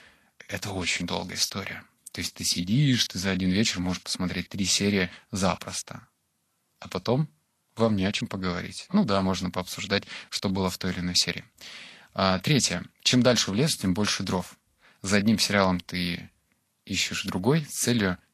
это очень долгая история. То есть, ты сидишь, ты за один вечер можешь посмотреть три серии запросто, а потом вам не о чем поговорить. Ну да, можно пообсуждать, что было в той или иной серии. А, третье. Чем дальше в лес, тем больше дров. За одним сериалом ты ищешь другой с целью